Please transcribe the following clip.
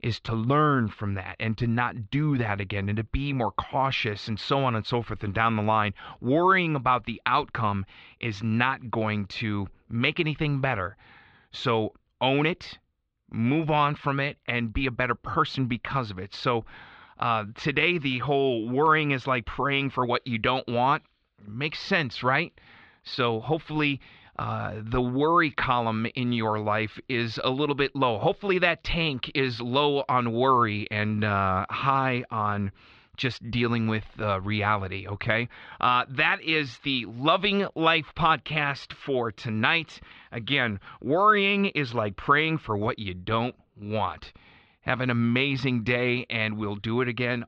is to learn from that and to not do that again and to be more cautious and so on and so forth. And down the line, worrying about the outcome is not going to make anything better. So own it. Move on from it and be a better person because of it. So, uh, today the whole worrying is like praying for what you don't want makes sense, right? So, hopefully, uh, the worry column in your life is a little bit low. Hopefully, that tank is low on worry and uh, high on. Just dealing with uh, reality. Okay. Uh, that is the Loving Life Podcast for tonight. Again, worrying is like praying for what you don't want. Have an amazing day, and we'll do it again